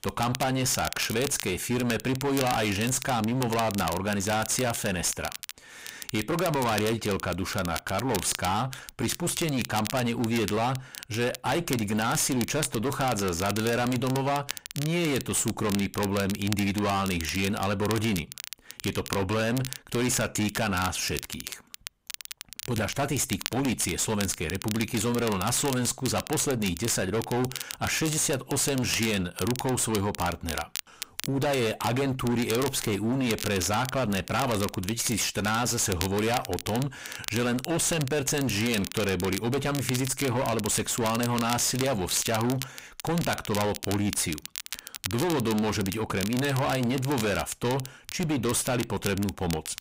do kampane sa k švédskej firme pripojila aj ženská mimovládna organizácia Fenestra. Jej programová riaditeľka Dušana Karlovská pri spustení kampane uviedla, že aj keď k násiliu často dochádza za dverami domova, nie je to súkromný problém individuálnych žien alebo rodiny. Je to problém, ktorý sa týka nás všetkých. Podľa štatistík Polície Slovenskej republiky zomrelo na Slovensku za posledných 10 rokov a 68 žien rukou svojho partnera. Údaje agentúry Európskej únie pre základné práva z roku 2014 zase hovoria o tom, že len 8% žien, ktoré boli obeťami fyzického alebo sexuálneho násilia vo vzťahu, kontaktovalo políciu. Dôvodom môže byť okrem iného aj nedôvera v to, či by dostali potrebnú pomoc.